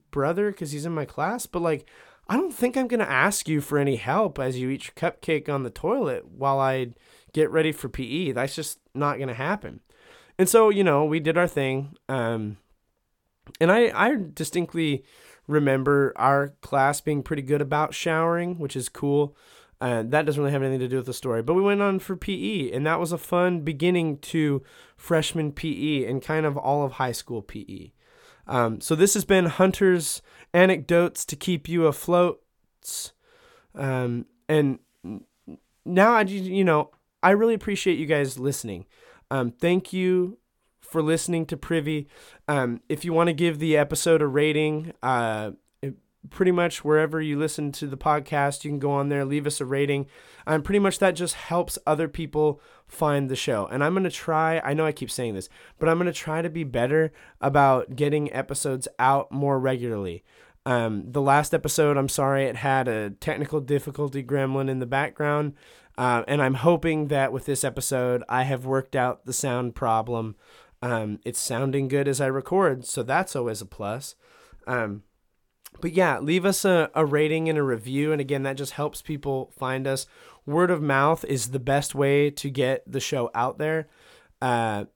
because he's in my class." But like, I don't think I'm gonna ask you for any help as you eat your cupcake on the toilet while I get ready for PE. That's just not gonna happen. And so, you know, we did our thing, um, and I, I distinctly remember our class being pretty good about showering, which is cool and uh, that doesn't really have anything to do with the story, but we went on for PE and that was a fun beginning to freshman PE and kind of all of high school PE. Um, so this has been hunters anecdotes to keep you afloat. Um, and now I just, you know, I really appreciate you guys listening. Um, thank you. For listening to privy um, if you want to give the episode a rating uh, it, pretty much wherever you listen to the podcast you can go on there leave us a rating and um, pretty much that just helps other people find the show and i'm going to try i know i keep saying this but i'm going to try to be better about getting episodes out more regularly um, the last episode i'm sorry it had a technical difficulty gremlin in the background uh, and i'm hoping that with this episode i have worked out the sound problem um it's sounding good as i record so that's always a plus um but yeah leave us a, a rating and a review and again that just helps people find us word of mouth is the best way to get the show out there uh